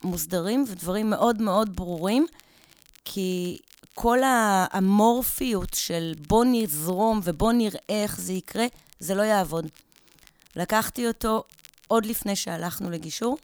מוסדרים ודברים מאוד מאוד ברורים, כי כל האמורפיות של בוא נזרום ובוא נראה איך זה יקרה, זה לא יעבוד. לקחתי אותו, עוד לפני שהלכנו לגישור,